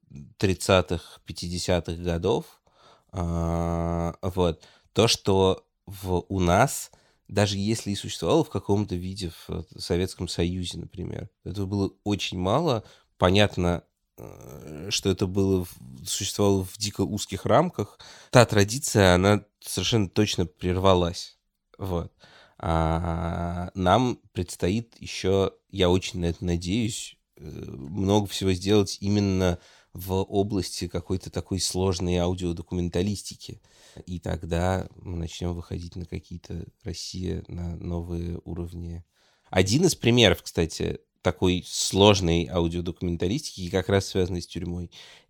30-х, 50-х годов. Вот. То, что в, у нас, даже если и существовало в каком-то виде в Советском Союзе, например, этого было очень мало. Понятно, что это было, существовало в дико узких рамках. Та традиция, она совершенно точно прервалась. Вот. А нам предстоит еще, я очень на это надеюсь, много всего сделать именно в области какой-то такой сложной аудиодокументалистики. И тогда мы начнем выходить на какие-то... России на новые уровни. Один из примеров, кстати, такой сложной аудиодокументалистики, как раз связанной с тюрьмой,